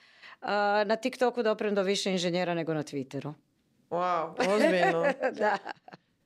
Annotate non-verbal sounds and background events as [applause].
na TikToku doprim do više inženjera nego na Twitteru. Wow, ozbiljno. [laughs] da.